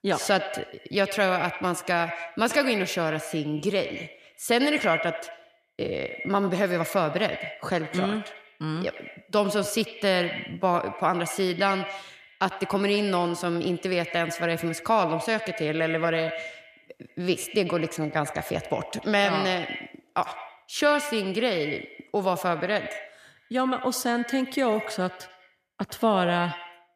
Ja. Så att jag tror att man ska, man ska gå in och köra sin grej. Sen är det klart att eh, man behöver vara förberedd, självklart. Mm. Mm. De som sitter på andra sidan, att det kommer in någon som inte vet ens vad det är för musikal de söker till, eller vad det är... Visst, det går liksom ganska fet bort, men ja. Eh, ja. kör sin grej och var förberedd. Ja men och men Sen tänker jag också att, att vara